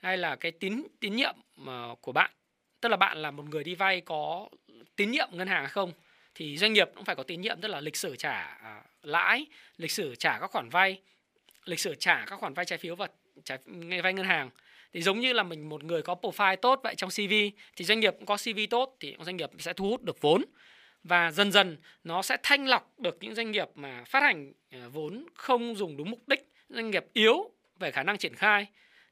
hay là cái tín tín nhiệm của bạn. Tức là bạn là một người đi vay có tín nhiệm ngân hàng hay không? thì doanh nghiệp cũng phải có tín nhiệm tức là lịch sử trả lãi, lịch sử trả các khoản vay, lịch sử trả các khoản vay trái phiếu và vay ngân hàng. thì giống như là mình một người có profile tốt vậy trong cv thì doanh nghiệp cũng có cv tốt thì doanh nghiệp sẽ thu hút được vốn và dần dần nó sẽ thanh lọc được những doanh nghiệp mà phát hành vốn không dùng đúng mục đích, doanh nghiệp yếu về khả năng triển khai,